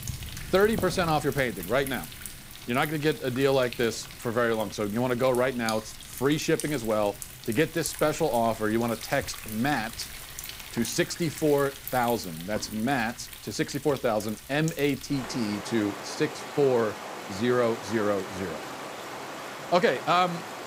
30% off your painting right now. You're not going to get a deal like this for very long. So, you want to go right now. It's free shipping as well. To get this special offer, you want to text Matt. To 64,000. That's Matt to 64,000, M A T T to 64,000. Okay, um,